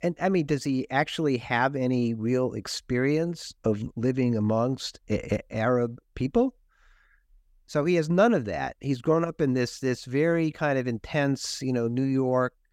And, and I mean, does he actually have any real experience of living amongst a, a Arab people? So he has none of that. He's grown up in this this very kind of intense, you know, New York